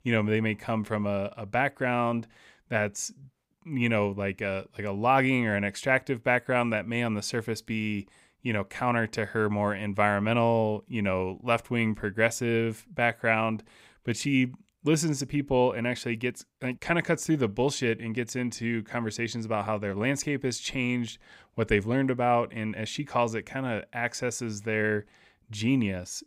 you know they may come from a, a background that's you know like a like a logging or an extractive background that may on the surface be you know, counter to her more environmental, you know, left wing progressive background. But she listens to people and actually gets, kind of cuts through the bullshit and gets into conversations about how their landscape has changed, what they've learned about. And as she calls it, kind of accesses their genius.